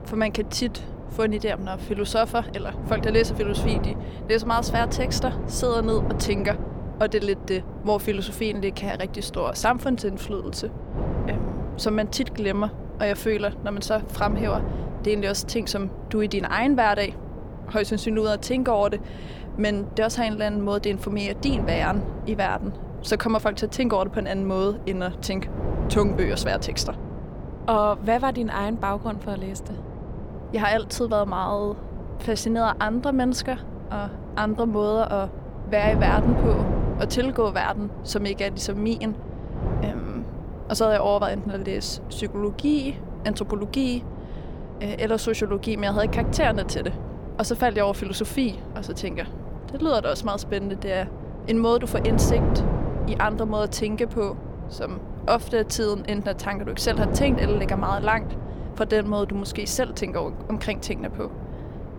for man kan tit få en idé om, når filosoffer, eller folk, der læser filosofi, de læser meget svære tekster, sidder ned og tænker. Og det er lidt det, hvor filosofien det kan have rigtig stor samfundsindflydelse, øhm, som man tit glemmer. Og jeg føler, når man så fremhæver, det er egentlig også ting, som du i din egen hverdag højst sandsynligt ud af at tænke over det. Men det også har en eller anden måde, det informerer din væren i verden. Så kommer folk til at tænke over det på en anden måde, end at tænke tunge bøger svære tekster. Og hvad var din egen baggrund for at læse det? Jeg har altid været meget fascineret af andre mennesker og andre måder at være i verden på at tilgå verden, som ikke er ligesom min. Øhm, og så havde jeg overvejet enten at læse psykologi, antropologi øh, eller sociologi, men jeg havde ikke karaktererne til det. Og så faldt jeg over filosofi, og så tænker, det lyder da også meget spændende. Det er en måde, du får indsigt i andre måder at tænke på, som ofte er tiden enten er tanker, du ikke selv har tænkt, eller ligger meget langt fra den måde, du måske selv tænker omkring tingene på.